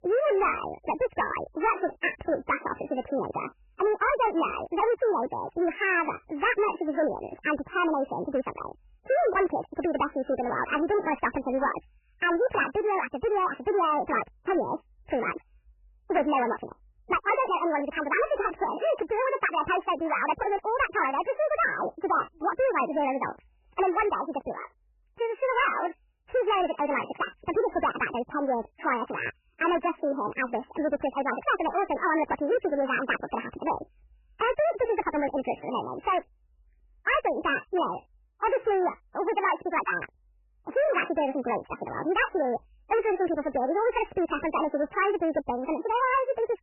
you will know that this guy works his absolute butt off since he was a teenager. I mean, I don't know many teenagers who have that much resilience and determination to do something he wanted to be the best youtuber in the world and he didn't want to stop until he was and he put out video after video after video for like 10 years pretty much with no one watching it like i don't know anyone who could handle that much rejection could deal with the fact that their posts don't do well they're putting in all that time every single day to get what feels like zero results and then one day he just blew up to, to the world He's known as an overnight success, but people forget about those 10 years prior to that. And they just see him as this ridiculous overnight success. And they all think, oh, I'm going to put a few YouTube videos out and that's what's going to happen to me. And I think this is the problem with influencers at the moment. So I think that, you know, obviously with the likes of people like that, he is actually doing some great stuff in the world. He's actually influencing people for good. He's always trying to speak up on certain issues. He's trying to do good things. And do you know why? I actually think he's